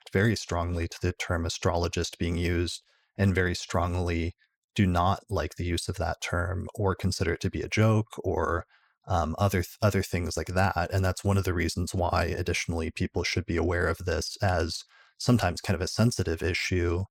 very strongly to the term astrologist being used and very strongly do not like the use of that term or consider it to be a joke or um, other, th- other things like that. And that's one of the reasons why, additionally, people should be aware of this as sometimes kind of a sensitive issue.